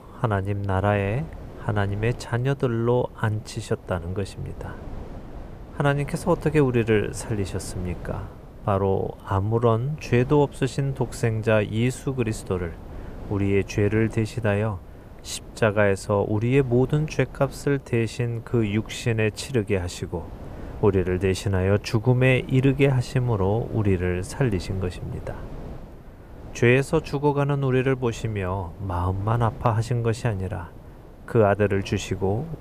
하나님 나라에 하나님의 자녀들로 앉히셨다는 것입니다. 하나님께서 어떻게 우리를 살리셨습니까? 바로 아무런 죄도 없으신 독생자 예수 그리스도를 우리의 죄를 대신하여 십자가에서 우리의 모든 죄값을 대신 그 육신에 치르게 하시고. 우리를 대신하여 죽음에 이르게 하심으로 우리를 살리신 것입니다. 죄에서 죽어가는 우리를 보시며 마음만 아파하신 것이 아니라 그 아들을 주시고